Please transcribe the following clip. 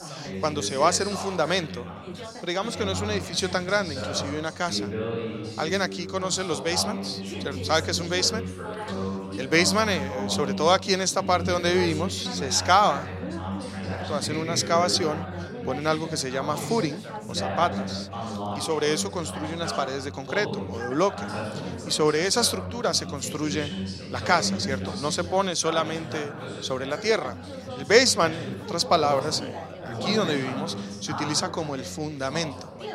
Cuando se va a hacer un fundamento pero digamos que no es un edificio tan grande, inclusive una casa. ¿Alguien aquí conoce los basements? ¿Sabe que es un basement? El basement, sobre todo aquí en esta parte donde vivimos, se excava, ¿cierto? hacen una excavación, ponen algo que se llama footing o zapatas, y sobre eso construyen unas paredes de concreto o de bloque. Y sobre esa estructura se construye. La casa, ¿cierto? No se pone solamente sobre la tierra. El basement, en otras palabras, aquí donde vivimos, se utiliza como el fundamento.